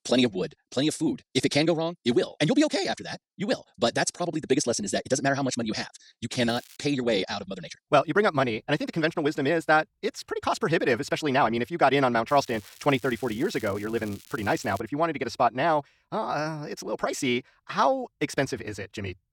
plenty of wood, plenty of food. If it can go wrong, it will and you'll be okay after that you will but that's probably the biggest lesson is that it doesn't matter how much money you have you cannot pay your way out of mother nature. well you bring up money and i think the conventional wisdom is that it's pretty cost prohibitive especially now i mean if you got in on mount charleston 20 30 40 years ago you're living pretty nice now but if you wanted to get a spot now uh, it's a little pricey how expensive is it jimmy